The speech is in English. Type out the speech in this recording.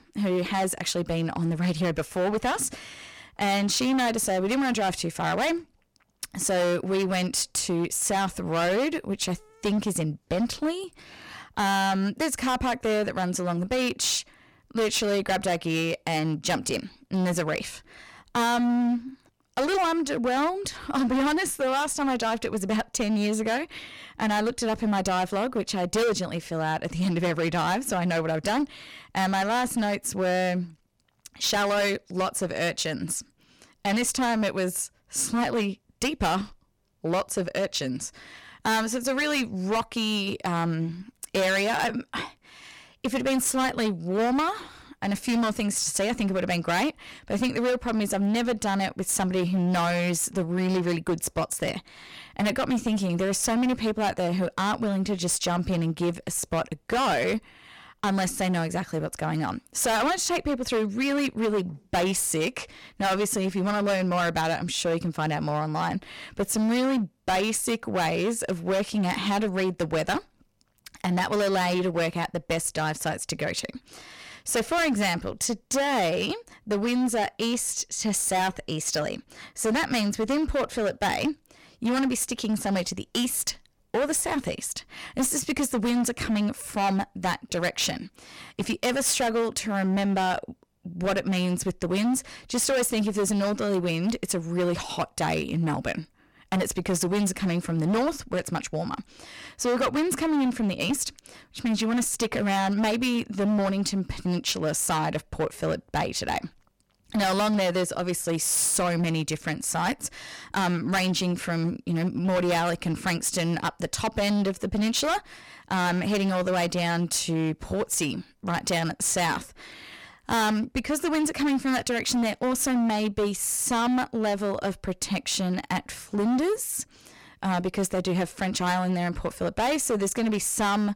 who has actually been on the radio before with us. And she and I decided we didn't want to drive too far away. So we went to South Road, which I think is in Bentley. Um, there's a car park there that runs along the beach. Literally, grabbed our gear and jumped in. And there's a reef. Um, a little underwhelmed i'll be honest the last time i dived it was about 10 years ago and i looked it up in my dive log which i diligently fill out at the end of every dive so i know what i've done and my last notes were shallow lots of urchins and this time it was slightly deeper lots of urchins um, so it's a really rocky um, area I, if it had been slightly warmer and a few more things to see, I think it would have been great. But I think the real problem is I've never done it with somebody who knows the really, really good spots there. And it got me thinking, there are so many people out there who aren't willing to just jump in and give a spot a go unless they know exactly what's going on. So I want to take people through really, really basic. Now, obviously, if you want to learn more about it, I'm sure you can find out more online. But some really basic ways of working out how to read the weather. And that will allow you to work out the best dive sites to go to. So, for example, today the winds are east to south easterly. So that means within Port Phillip Bay, you want to be sticking somewhere to the east or the southeast. And this is because the winds are coming from that direction. If you ever struggle to remember what it means with the winds, just always think: if there's a northerly wind, it's a really hot day in Melbourne. And it's because the winds are coming from the north where it's much warmer. So we've got winds coming in from the east, which means you want to stick around maybe the Mornington Peninsula side of Port Phillip Bay today. Now, along there, there's obviously so many different sites, um, ranging from, you know, Mordialic and Frankston up the top end of the peninsula, um, heading all the way down to Portsea right down at the south. Um, because the winds are coming from that direction, there also may be some level of protection at Flinders uh, because they do have French Island there in Port Phillip Bay. So there's going to be some